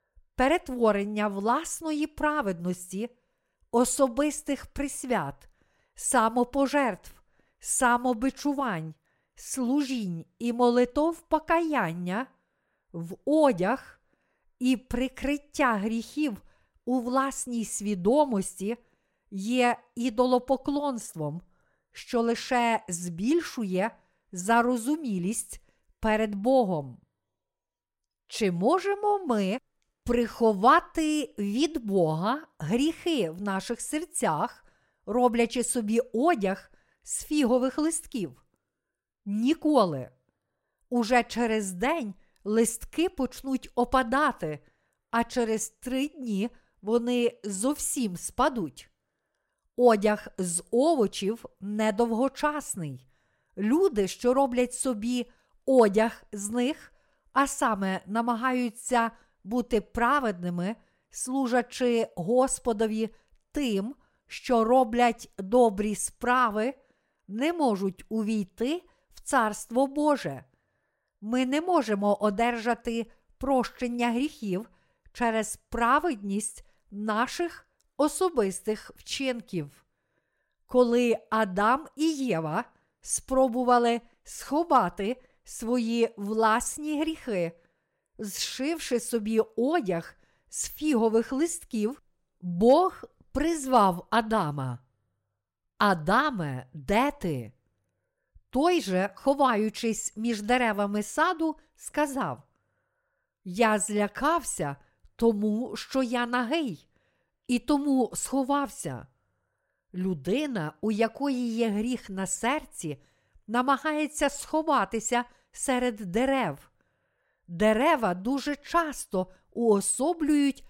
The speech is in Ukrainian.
Перетворення власної праведності особистих присвят самопожертв, самобичувань, служінь і молитов покаяння в одяг і прикриття гріхів у власній свідомості є ідолопоклонством, що лише збільшує зарозумілість перед Богом. Чи можемо ми Приховати від Бога гріхи в наших серцях, роблячи собі одяг з фігових листків. Ніколи. Уже через день листки почнуть опадати, а через три дні вони зовсім спадуть. Одяг з овочів недовгочасний. Люди, що роблять собі одяг з них, а саме намагаються. Бути праведними, служачи Господові тим, що роблять добрі справи, не можуть увійти в Царство Боже. Ми не можемо одержати прощення гріхів через праведність наших особистих вчинків. Коли Адам і Єва спробували сховати свої власні гріхи. Зшивши собі одяг з фігових листків, Бог призвав Адама. Адаме, де ти, той же, ховаючись між деревами саду, сказав: Я злякався тому, що я нагий, і тому сховався. Людина, у якої є гріх на серці, намагається сховатися серед дерев. Дерева дуже часто